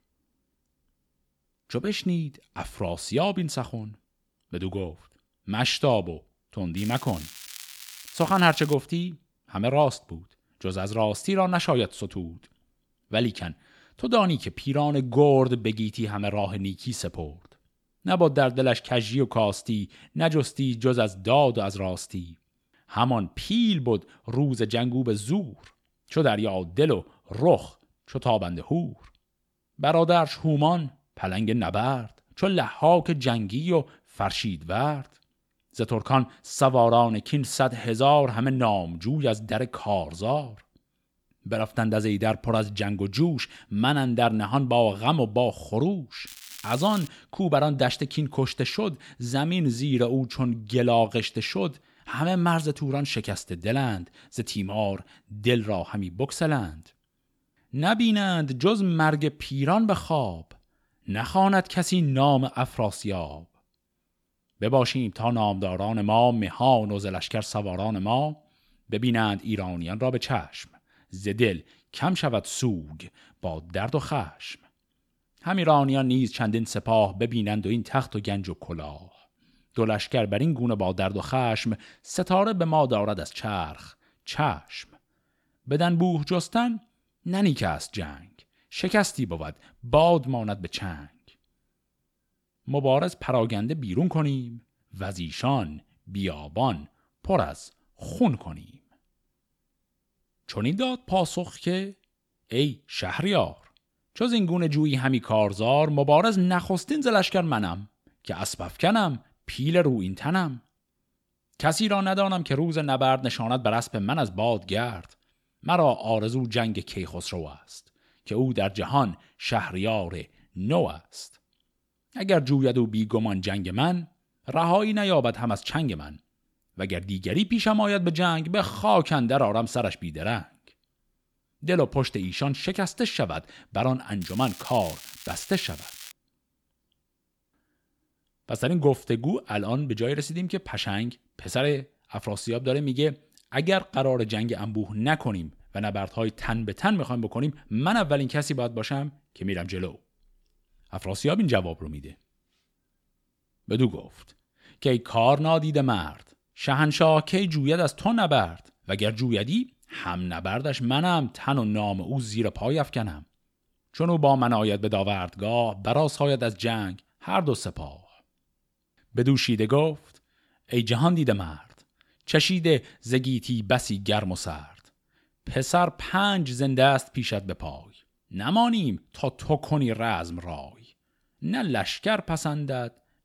چو بشنید افراسیاب این سخون بدو گفت مشتاب و تندی مکن سخن هرچه گفتی همه راست بود جز از راستی را نشاید ستود ولیکن تو دانی که پیران گرد بگیتی همه راه نیکی سپرد نه در دلش کجی و کاستی نجستی جز از داد و از راستی همان پیل بود روز جنگو به زور چو دریا دل و رخ چو تابنده هور برادرش هومان پلنگ نبرد چو لحاک جنگی و فرشید ورد زترکان سواران کین صد هزار همه نامجوی از در کارزار برفتند از ای در پر از جنگ و جوش منن در نهان با غم و با خروش از آن کوبران بران دشت کین کشته شد زمین زیر او چون گلاغشته شد همه مرز توران شکسته دلند ز تیمار دل را همی بکسلند نبینند جز مرگ پیران به خواب نخواند کسی نام افراسیاب بباشیم تا نامداران ما مهان و زلشکر سواران ما ببینند ایرانیان را به چشم زدل کم شود سوگ با درد و خشم همی رانیان نیز چندین سپاه ببینند و این تخت و گنج و کلاه دلشکر بر این گونه با درد و خشم ستاره به ما دارد از چرخ چشم بدن بوه جستن ننی که است جنگ شکستی بود باد ماند به چنگ مبارز پراگنده بیرون کنیم وزیشان بیابان پر از خون کنیم چون داد پاسخ که ای شهریار چوز این جویی همی کارزار مبارز نخستین زلشکر منم که اسبفکنم پیل رو این تنم کسی را ندانم که روز نبرد نشاند بر اسب من از باد گرد. مرا آرزو جنگ کیخسرو است که او در جهان شهریار نو است اگر جوید و بیگمان جنگ من رهایی نیابد هم از چنگ من وگر دیگری پیشم آید به جنگ به خاکن در آرم سرش بیدرنگ دل و پشت ایشان شکسته شود بر آن انجمن کار بسته شود پس در این گفتگو الان به جای رسیدیم که پشنگ پسر افراسیاب داره میگه اگر قرار جنگ انبوه نکنیم و های تن به تن میخوایم بکنیم من اولین کسی باید باشم که میرم جلو افراسیاب این جواب رو میده بدو گفت که کار نادید مرد شهنشاه کی جوید از تو نبرد وگر جویدی هم نبردش منم تن و نام او زیر پای افکنم چون او با من آید به داوردگاه برا ساید از جنگ هر دو سپاه به دوشیده گفت ای جهان دیده مرد چشیده زگیتی بسی گرم و سرد پسر پنج زنده است پیشت به پای نمانیم تا تو کنی رزم رای نه لشکر پسندد